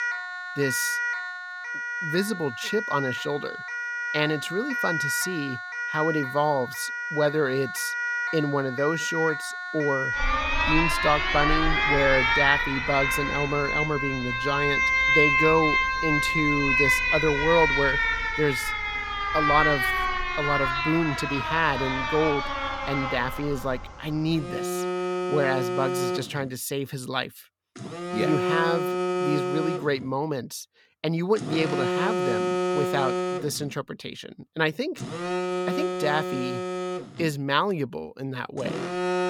this visible chip on his shoulder. And it's really fun to see how it evolves, whether it's in one of those shorts or beanstalk bunny where daffy bugs and elmer elmer being the giant they go into this other world where there's a lot of a lot of boon to be had and gold and daffy is like i need this whereas bugs is just trying to save his life yeah you have these really great moments and you wouldn't be able to have them without this interpretation and i think i think daffy is malleable in that way